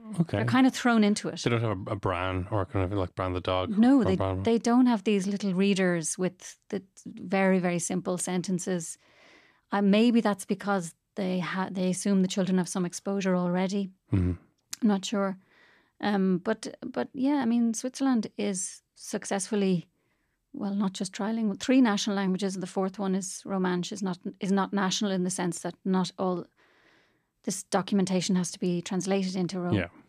okay. they're kind of thrown into it. They don't have a brown or kind of like brown the dog. No, or they or they don't have these little readers with the very very simple sentences. Uh, maybe that's because they ha- they assume the children have some exposure already. Mm-hmm. I'm not sure, um, but but yeah, I mean Switzerland is successfully well not just trialing, three national languages. And the fourth one is Romance is not is not national in the sense that not all this documentation has to be translated into Ro-